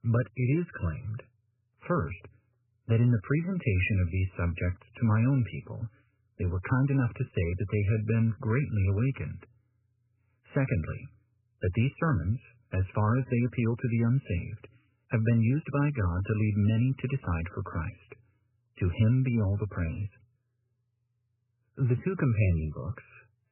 but it is claimed, first, that in the presentation of these subjects to my own people, they were kind enough to say that they had been greatly awakened. Secondly, that these sermons, as far as they appeal to the unsaved, have been used by God to lead many to decide for Christ. To Him be all the praise. The two companion books,